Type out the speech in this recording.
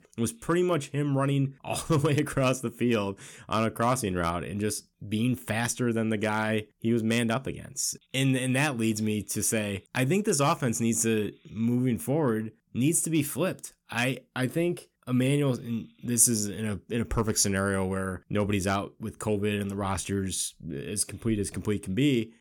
was pretty much him running all the way across the field on a crossing route and just being faster than the guy he was manned up against. And and that leads me to say I think this offense needs to moving forward needs to be flipped. I I think Emmanuel and this is in a in a perfect scenario where nobody's out with COVID and the roster's as complete as complete can be.